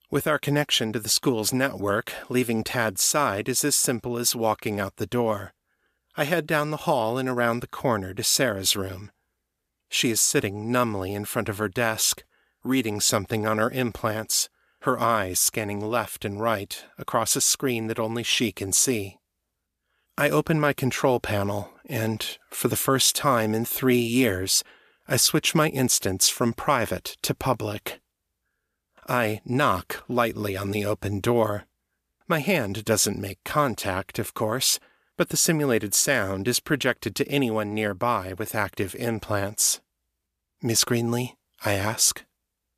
With our connection to the school's network, leaving Tad's side is as simple as walking out the door. I head down the hall and around the corner to Sarah's room. She is sitting numbly in front of her desk, reading something on her implants, her eyes scanning left and right across a screen that only she can see. I open my control panel and, for the first time in three years, I switch my instance from private to public. I knock lightly on the open door. My hand doesn't make contact, of course, but the simulated sound is projected to anyone nearby with active implants. Miss Greenlee, I ask.